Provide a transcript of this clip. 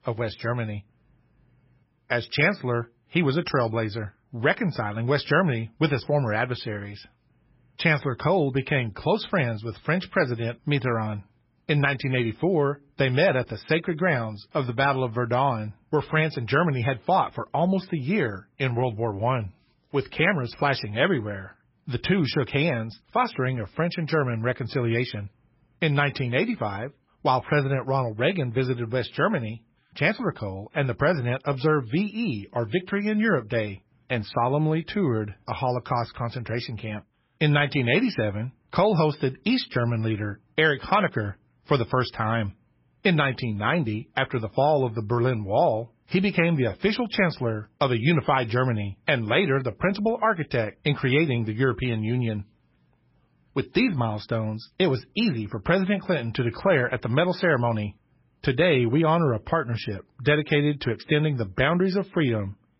of West Germany. As Chancellor, he was a trailblazer, reconciling West Germany with his former adversaries. Chancellor Kohl became close friends with French President Mitterrand. In 1984, they met at the sacred grounds of the Battle of Verdun, where France and Germany had fought for almost a year in World War I. With cameras flashing everywhere, the two shook hands, fostering a French and German reconciliation. In 1985, while President Ronald Reagan visited West Germany, Chancellor Kohl and the President observed VE, or Victory in Europe Day, and solemnly toured a Holocaust concentration camp. In 1987, Kohl hosted East German leader Erich Honecker for the first time. In 1990, after the fall of the Berlin Wall, he became the official chancellor of a unified Germany and later the principal architect in creating the European Union. With these milestones, it was easy for President Clinton to declare at the medal ceremony Today we honor a partnership dedicated to extending the boundaries of freedom